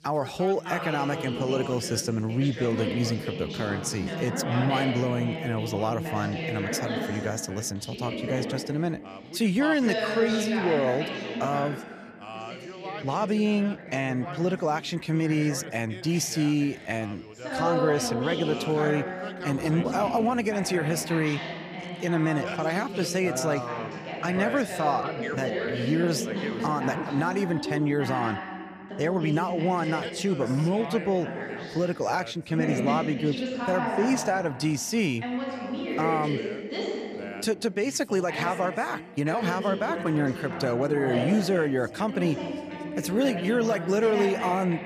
our whole economic and political system and rebuilding using cryptocurrency. It's mind blowing, and it was a lot of fun. And I'm excited for you guys to listen. So I'll talk to you guys just in a minute. So you're in the crazy world of lobbying and political action committees, and DC, and Congress, and regulatory, and and I, I want to get into your history in a minute. But I have to say, it's like I never thought that years on that not even 10 years on there would be not one not two but multiple political action committees lobby groups that are based out of DC um, to to basically like have our back you know have our back when you're in crypto whether you're a user or you're a company it's really you're like literally on